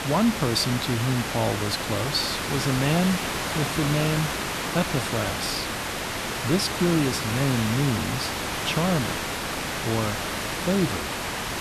One person to whom Paul was close was a man with the name Epiphras. This curious name means charming or favored.